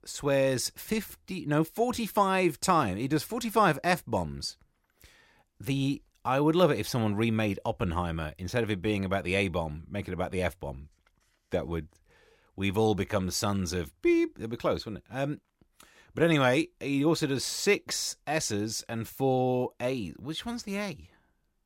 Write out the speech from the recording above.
swears 50 no 45 times. He does 45 f bombs. The I would love it if someone remade Oppenheimer instead of it being about the A bomb, make it about the F bomb. That would We've all become sons of beep. It'll be close, wouldn't it? Um, but anyway, he also does six S's and four A's. Which one's the A?